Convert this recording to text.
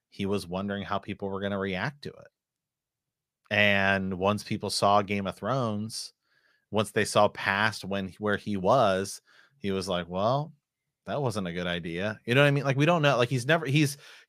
he was wondering how people were going to react to it. And once people saw Game of Thrones. Once they saw past when where he was, he was like, "Well, that wasn't a good idea." You know what I mean? Like we don't know. Like he's never he's